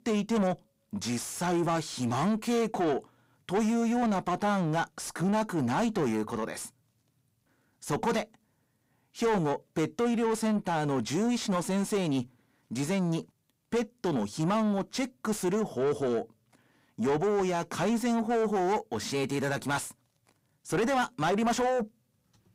ていても実際は肥満傾向というようなパターンが少なくないということです。そこで、兵庫ペット医療センターの獣医師の先生に、事前にペットの肥満をチェックする方法、予防や改善方法を教えていただきます。それでは参りましょう